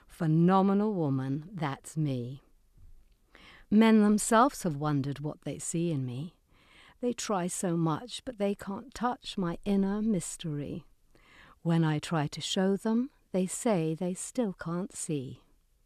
phenomenal woman that's me Men themselves have wondered what they see in me. They try so much, but they can't touch my inner mystery. When I try to show them, they say they still can't see.